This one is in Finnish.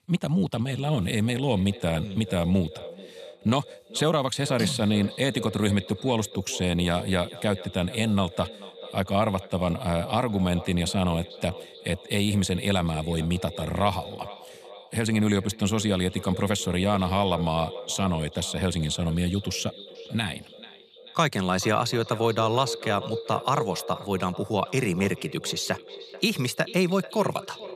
mitä muuta meillä on? Ei meillä ole mitään, hmm. mitään muuta. No, seuraavaksi Hesarissa niin eetikot puolustukseen ja, ja käytti tämän ennalta Aika arvattavan argumentin ja sanoi, että, että ei ihmisen elämää voi mitata rahalla. Helsingin yliopiston sosiaalietiikan professori Jaana Hallamaa sanoi tässä Helsingin sanomien jutussa näin. Kaikenlaisia asioita voidaan laskea, mutta arvosta voidaan puhua eri merkityksissä. Ihmistä ei voi korvata.